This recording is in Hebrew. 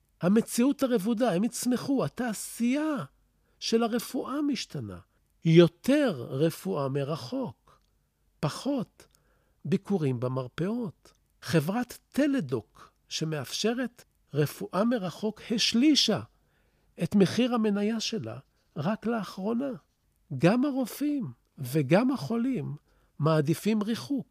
המציאות הרבודה, הם יצמחו. התעשייה של הרפואה משתנה, יותר רפואה מרחוק, פחות ביקורים במרפאות. חברת טלדוק שמאפשרת רפואה מרחוק השלישה את מחיר המניה שלה רק לאחרונה. גם הרופאים וגם החולים מעדיפים